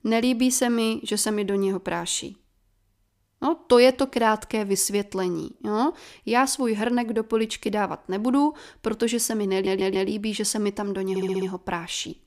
nelíbí se mi, že se mi do něho práší. No, to je to krátké vysvětlení. Jo. Já svůj hrnek do poličky dávat nebudu, protože se mi nelíbí, že se mi tam do něho práší.